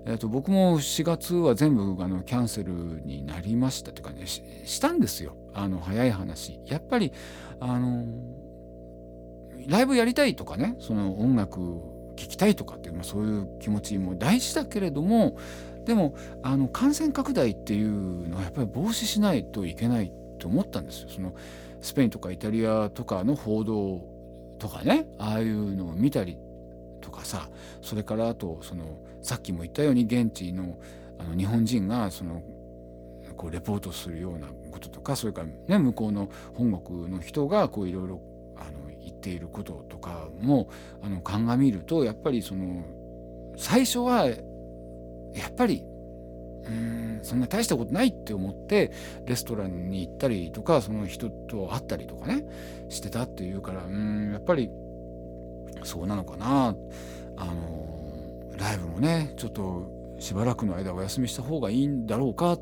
えっと、僕も4月は全部あのキャンセルになりました。って感じ、ね、し,したんですよ。あの早い話、やっぱりあのライブやりたいとかね。その音楽聴きたいとかっていう、まあ、そういう気持ちも大事だけれども。でもあの感染拡大っていうのはやっぱり防止しないといけ。ないって思ったんですよそのスペインとかイタリアとかの報道とかねああいうのを見たりとかさそれからあとそのさっきも言ったように現地の,あの日本人がそのこうレポートするようなこととかそれから、ね、向こうの本国の人がいろいろ言っていることとかもあの鑑みるとやっぱりその最初はやっぱり。うんそんな大したことないって思ってレストランに行ったりとかその人と会ったりとかねしてたっていうからうんやっぱりそうなのかな、あのー、ライブもねちょっと。しばらくの間お休みした方がいいんだろうか